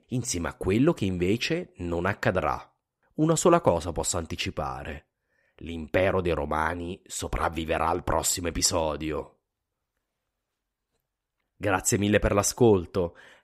insieme a quello che invece non accadrà. Una sola cosa posso anticipare. L'impero dei romani sopravviverà al prossimo episodio. Grazie mille per l'ascolto.